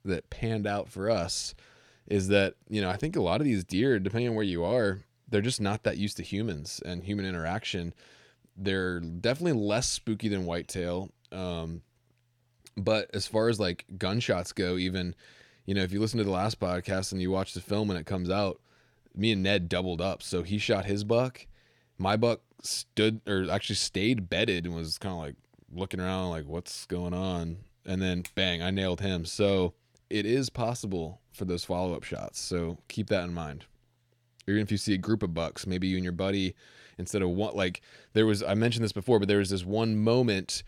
that panned out for us is that you know i think a lot of these deer depending on where you are they're just not that used to humans and human interaction they're definitely less spooky than whitetail um but as far as like gunshots go even you know if you listen to the last podcast and you watch the film and it comes out me and ned doubled up so he shot his buck my buck stood or actually stayed bedded and was kind of like looking around like what's going on and then bang, I nailed him. So it is possible for those follow-up shots. So keep that in mind. Even if you see a group of bucks, maybe you and your buddy, instead of one like there was I mentioned this before, but there was this one moment